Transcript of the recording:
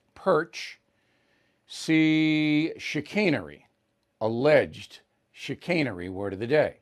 perch, see chicanery, alleged. Chicanery word of the day.